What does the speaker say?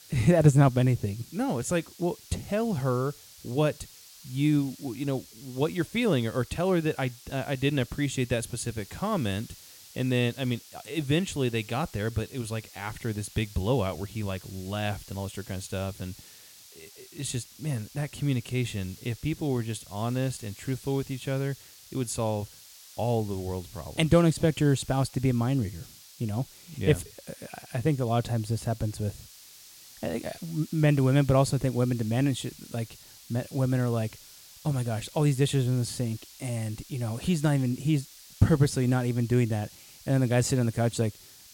that doesn't help anything. No, it's like, well, tell her what you you know what you're feeling, or, or tell her that I uh, I didn't appreciate that specific comment. And then, I mean, eventually they got there, but it was like after this big blowout where he like left and all this other sort kind of stuff. And it's just, man, that communication—if people were just honest and truthful with each other—it would solve all the world's problems. And don't expect your spouse to be a mind reader. You know, yeah. if uh, I think a lot of times this happens with I think, uh, men to women, but also I think women to men. And sh- like, men, women are like, "Oh my gosh, all these dishes are in the sink," and you know, he's not even he's. Purposely not even doing that. And then the guy sitting on the couch like,